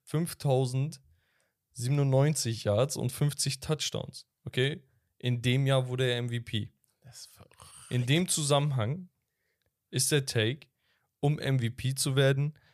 5097 Yards und 50 Touchdowns. Okay? In dem Jahr wurde er MVP. Das In dem Zusammenhang ist der Take, um MVP zu werden,